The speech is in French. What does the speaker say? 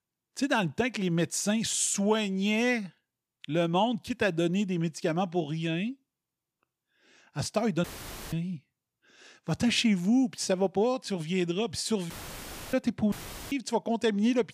T'sais, dans le temps que les médecins soignaient le monde, quitte à donner des médicaments pour rien. À ce heure, ils ne donnent rien. Va-t'en chez vous puis ça va pas, tu reviendras puis tu reviens, là tu es positive, tu vas contaminer